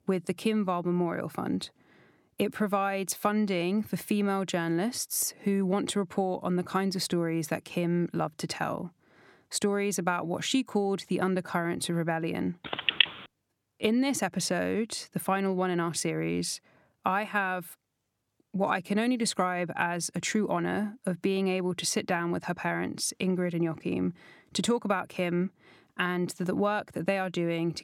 with the Kim Var Memorial Fund. It provides funding for female journalists who want to report on the kinds of stories that Kim loved to tell. Stories about what she called the undercurrents of rebellion. In this episode, the final one in our series, I have what I can only describe as a true honour of being able to sit down with her parents, Ingrid and Joachim, to talk about Kim and the work that they are doing